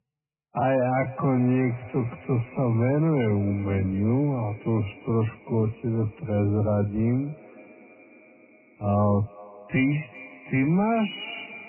i jako někdo, kdo se venuje umění, a to už trošku o tebe prezradím. Ty, ty máš